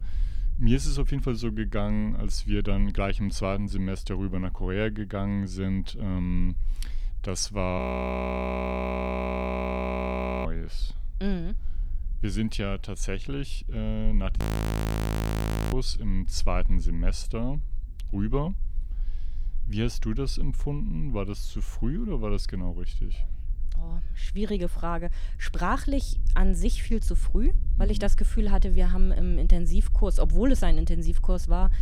mir ist es auf jeden Fall so gegangen, als wir dann gleich im zweiten Semester rüber nach Korea gegangen sind. Ähm, das war Neues. Mhm. Wir sind ja tatsächlich äh, nach diesem Intensivsprachkurs im zweiten Semester. Rüber. Wie hast du das empfunden? War das zu früh oder war das genau richtig? Oh, schwierige Frage. Sprachlich an sich viel zu früh, weil mhm. ich das Gefühl hatte, wir haben im Intensivkurs, obwohl es ein Intensivkurs war,